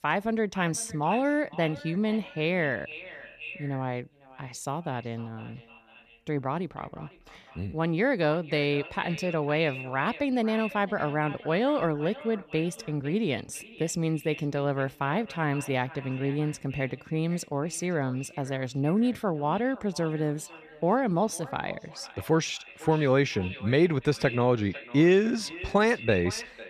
five hundred times smaller than human hair. You know, I I saw that in. Um, Body problem. Mm. One year ago, they patented a way of wrapping the nanofiber around oil or liquid based ingredients. This means they can deliver five times the active ingredients compared to creams or serums, as there is no need for water, preservatives, or emulsifiers. The first formulation made with this technology is plant based,